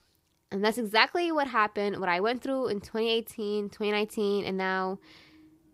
And that's exactly what happened, what I went through in 2018, 2019, and now